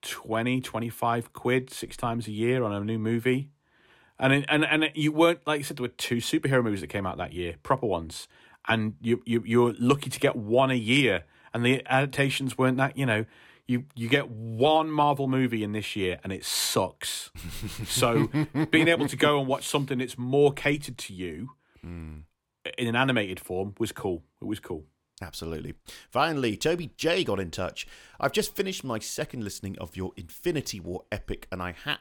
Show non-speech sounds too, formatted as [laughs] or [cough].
20 25 quid six times a year on a new movie and in, and and you weren't like you said there were two superhero movies that came out that year proper ones and you you're you lucky to get one a year and the adaptations weren't that you know you you get one marvel movie in this year and it sucks [laughs] so being able to go and watch something that's more catered to you hmm. in an animated form was cool it was cool Absolutely. Finally, Toby J got in touch. I've just finished my second listening of your Infinity War epic, and I